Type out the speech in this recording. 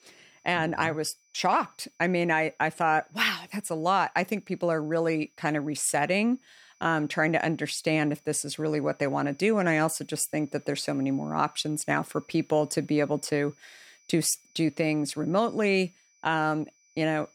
and mm-hmm. i was shocked i mean I, I thought wow that's a lot i think people are really kind of resetting um, trying to understand if this is really what they want to do and i also just think that there's so many more options now for people to be able to, to do things remotely um, you know,